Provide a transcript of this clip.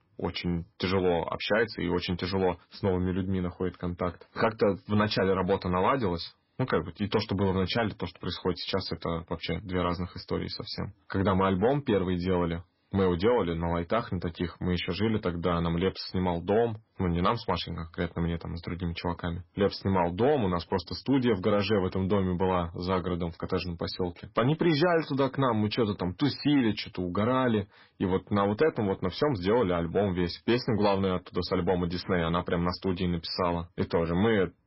очень тяжело общается и очень тяжело с новыми людьми находит контакт. Как-то в начале работа наладилась. Ну как бы и то, что было в начале, то, что происходит сейчас, это вообще две разных истории совсем. Когда мы альбом первый делали, мы его делали на лайтах, на таких. Мы еще жили тогда, нам Лепс снимал дом. Ну, не нам с Машенькой конкретно мне там, с другими чуваками. Леп снимал дом, у нас просто студия в гараже в этом доме была, за городом, в коттеджном поселке. Они приезжали туда к нам, мы что-то там тусили, что-то угорали. И вот на вот этом вот, на всем сделали альбом весь. Песню главную оттуда с альбома Дисней, она прям на студии написала. И тоже мы